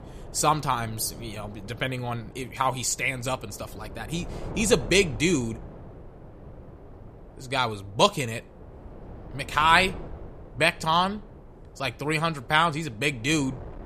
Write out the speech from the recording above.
sometimes, you know, depending on how he stands up and stuff like that, he, he's a big dude. This guy was booking it. McKay, Bechton, it's like three hundred pounds. He's a big dude.